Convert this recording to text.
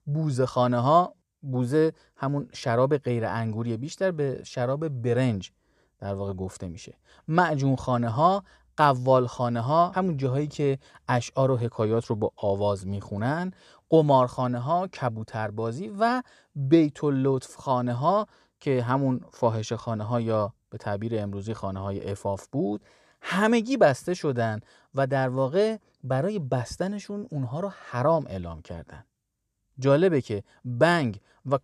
بوز خانه ها، بوز همون شراب غیر انگوری بیشتر به شراب برنج در واقع گفته میشه. معجون خانه ها، قوال ها همون جاهایی که اشعار و حکایات رو با آواز میخونن قمار خانه ها کبوتربازی و بیت و لطف خانه ها که همون فاهش خانه ها یا به تعبیر امروزی خانه های افاف بود همگی بسته شدن و در واقع برای بستنشون اونها رو حرام اعلام کردند. جالبه که بنگ و